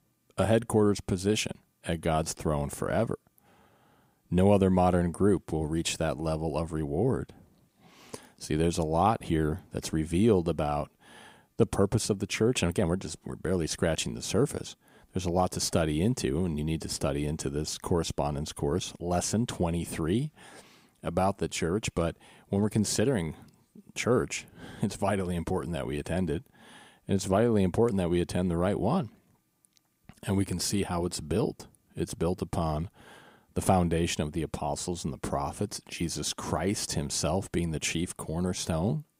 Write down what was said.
a headquarters position at God's throne forever. No other modern group will reach that level of reward. See, there's a lot here that's revealed about the purpose of the church. And again, we're just we're barely scratching the surface. There's a lot to study into, and you need to study into this correspondence course, lesson 23 about the church, but when we're considering church, it's vitally important that we attend it, and it's vitally important that we attend the right one. And we can see how it's built it's built upon the foundation of the apostles and the prophets Jesus Christ himself being the chief cornerstone